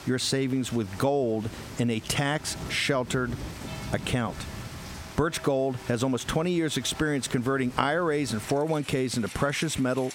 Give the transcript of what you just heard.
your savings with gold in a tax sheltered account. Birch Gold has almost 20 years' experience converting IRAs and 401ks into precious metal